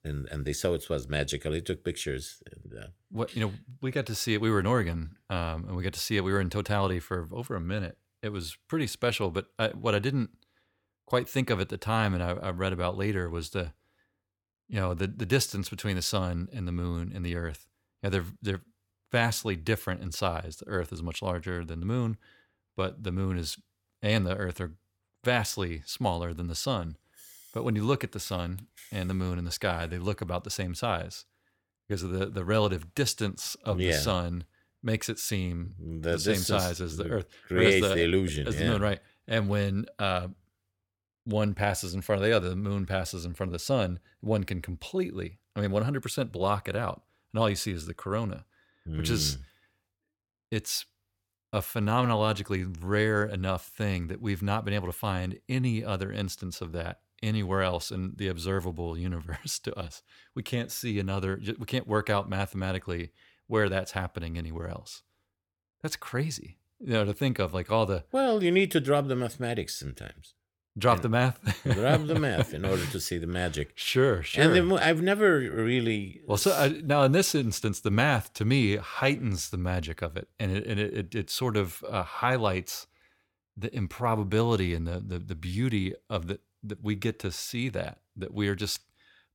and and they saw it was magical. They took pictures. And, uh... What you know, we got to see it. We were in Oregon, um, and we got to see it. We were in totality for over a minute. It was pretty special. But I, what I didn't quite think of at the time, and I, I read about later, was the, you know, the, the distance between the sun and the moon and the earth. Yeah, they're they're vastly different in size. The earth is much larger than the moon, but the moon is and the earth are vastly smaller than the sun. But when you look at the sun and the moon in the sky, they look about the same size because of the, the relative distance of yeah. the sun makes it seem the, the same size as the Earth creates the, the illusion, yeah. the middle, right? And when uh, one passes in front of the other, the moon passes in front of the sun, one can completely, I mean, one hundred percent block it out, and all you see is the corona, mm. which is it's a phenomenologically rare enough thing that we've not been able to find any other instance of that. Anywhere else in the observable universe to us, we can't see another. We can't work out mathematically where that's happening anywhere else. That's crazy, you know, to think of like all the. Well, you need to drop the mathematics sometimes. Drop the math. drop the math in order to see the magic. Sure, sure. And the, I've never really. Well, so I, now in this instance, the math to me heightens the magic of it, and it, and it, it, it sort of uh, highlights the improbability and the the, the beauty of the. That we get to see that, that we are just